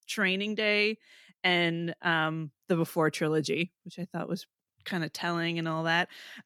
Training Day and um, the Before trilogy, which I thought was kind of telling and all that.